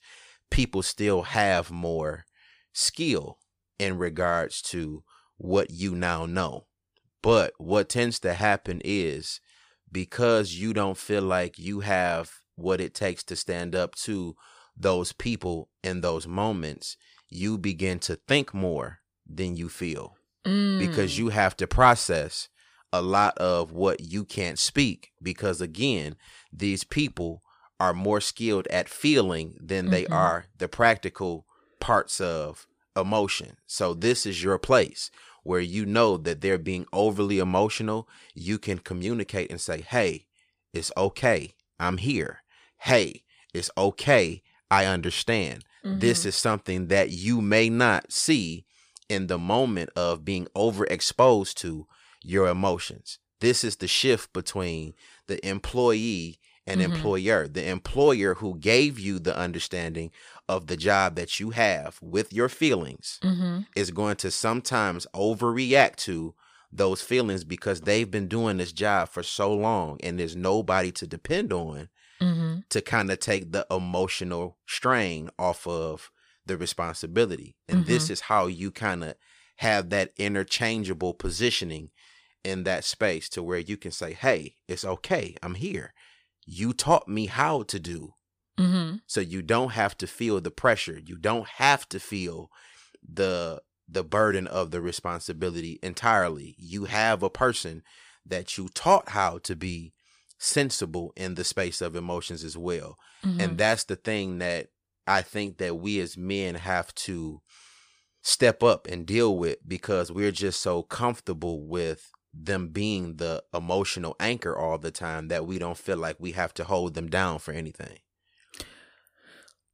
people still have more skill in regards to what you now know. But what tends to happen is because you don't feel like you have what it takes to stand up to those people in those moments, you begin to think more than you feel mm. because you have to process. A lot of what you can't speak because, again, these people are more skilled at feeling than mm-hmm. they are the practical parts of emotion. So, this is your place where you know that they're being overly emotional. You can communicate and say, Hey, it's okay. I'm here. Hey, it's okay. I understand. Mm-hmm. This is something that you may not see in the moment of being overexposed to. Your emotions. This is the shift between the employee and mm-hmm. employer. The employer who gave you the understanding of the job that you have with your feelings mm-hmm. is going to sometimes overreact to those feelings because they've been doing this job for so long and there's nobody to depend on mm-hmm. to kind of take the emotional strain off of the responsibility. And mm-hmm. this is how you kind of have that interchangeable positioning in that space to where you can say hey it's okay i'm here you taught me how to do mm-hmm. so you don't have to feel the pressure you don't have to feel the the burden of the responsibility entirely you have a person that you taught how to be sensible in the space of emotions as well mm-hmm. and that's the thing that i think that we as men have to step up and deal with because we're just so comfortable with them being the emotional anchor all the time that we don't feel like we have to hold them down for anything.